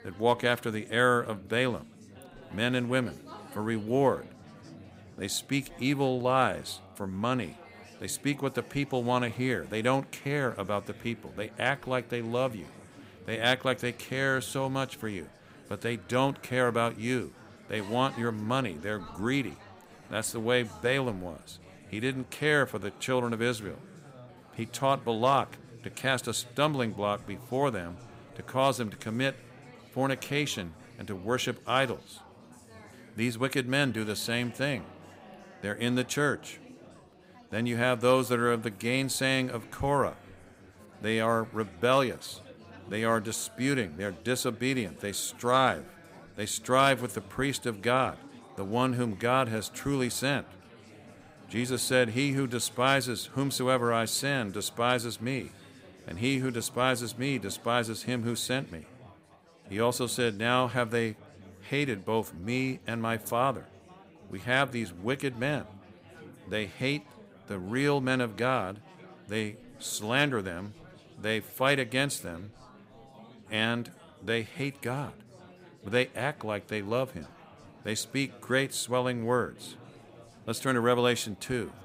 that walk after the error of Balaam, men and women, for reward. They speak evil lies for money. They speak what the people want to hear. They don't care about the people. They act like they love you. They act like they care so much for you. But they don't care about you. They want your money. They're greedy. That's the way Balaam was. He didn't care for the children of Israel. He taught Balak to cast a stumbling block before them to cause them to commit fornication and to worship idols. These wicked men do the same thing, they're in the church. Then you have those that are of the gainsaying of Korah. They are rebellious. They are disputing. They are disobedient. They strive. They strive with the priest of God, the one whom God has truly sent. Jesus said, He who despises whomsoever I send despises me, and he who despises me despises him who sent me. He also said, Now have they hated both me and my Father. We have these wicked men. They hate. The real men of God, they slander them, they fight against them, and they hate God. But they act like they love him. They speak great swelling words. Let's turn to Revelation two,